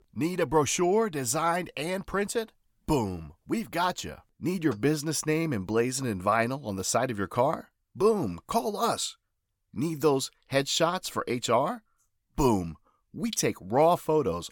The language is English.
Need a brochure designed and printed? Boom, we've got you. Need your business name emblazoned in vinyl on the side of your car? Boom, call us. Need those headshots for HR? Boom. We take raw photos